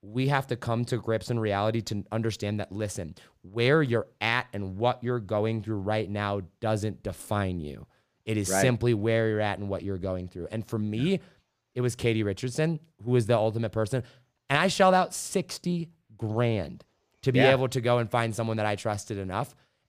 we have to come to grips in reality to understand that listen where you're at and what you're going through right now doesn't define you it is right. simply where you're at and what you're going through and for me, yeah. it was Katie Richardson who was the ultimate person, and I shelled out sixty grand to be yeah. able to go and find someone that I trusted enough